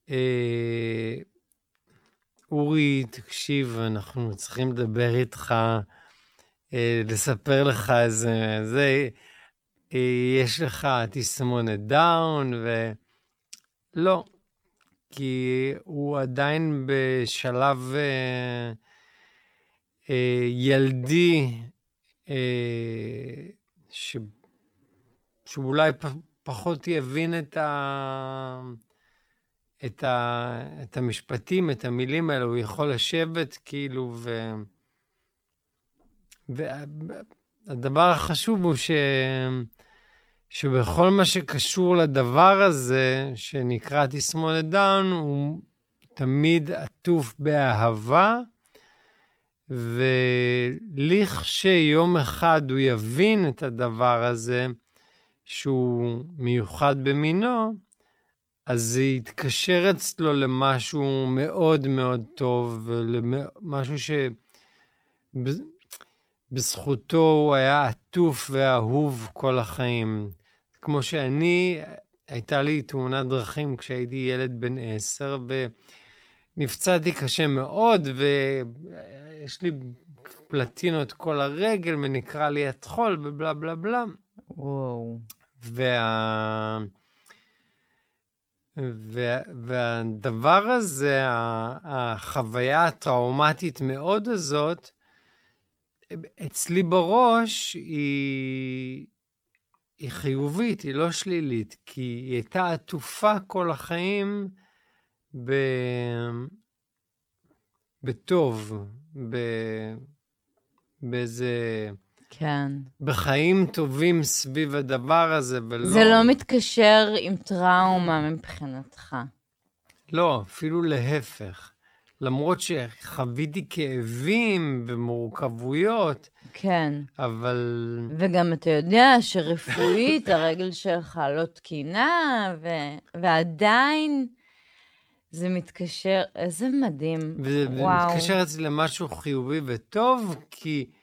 אורי, תקשיב, אנחנו צריכים לדבר איתך. לספר לך איזה, זה, יש לך תסמונת דאון, ולא, כי הוא עדיין בשלב אה, אה, ילדי, אה, ש... שאולי פחות יבין את, ה... את, ה... את המשפטים, את המילים האלה, הוא יכול לשבת, כאילו, והדבר וה... החשוב הוא ש... שבכל מה שקשור לדבר הזה, שנקרא תסמונת דאון, הוא תמיד עטוף באהבה. ולכשיום אחד הוא יבין את הדבר הזה, שהוא מיוחד במינו, אז זה יתקשר אצלו למשהו מאוד מאוד טוב, משהו שבזכותו הוא היה עטוף ואהוב כל החיים. כמו שאני, הייתה לי תאונת דרכים כשהייתי ילד בן עשר, ונפצעתי קשה מאוד, ויש לי פלטינות כל הרגל, ונקרע לי אתחול, ובלה בלה וה, בלה. וה, והדבר הזה, החוויה הטראומטית מאוד הזאת, אצלי בראש היא... היא חיובית, היא לא שלילית, כי היא הייתה עטופה כל החיים ב... בטוב, ב... באיזה... כן. בחיים טובים סביב הדבר הזה, ולא... זה לא מתקשר עם טראומה מבחינתך. לא, אפילו להפך. למרות שחוויתי כאבים ומורכבויות, כן. אבל... וגם אתה יודע שרפואית הרגל שלך לא תקינה, ו... ועדיין זה מתקשר, איזה מדהים, וזה וואו. מתקשר וזה מתקשר אצלי למשהו חיובי וטוב, כי...